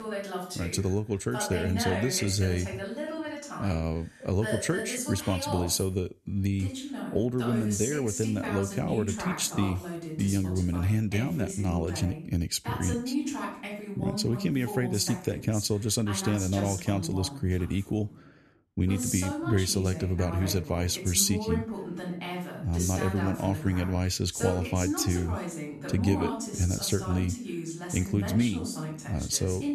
right to the local church there. And so this is a uh, a local church responsibility. So the the older women there within that locale are to teach the the younger women and hand down that knowledge and, and experience, right? So we can't be afraid to seek that counsel. Just understand that not all counsel is created equal. We need to be very selective about whose advice we're seeking. Um, not everyone offering advice is qualified to to give it, and that certainly includes me. Uh, so